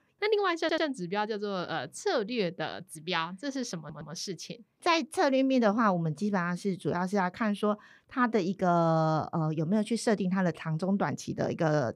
另外一项指标叫做呃策略的指标，这是什么事情？在策略面的话，我们基本上是主要是要看说它的一个呃有没有去设定它的长中短期的一个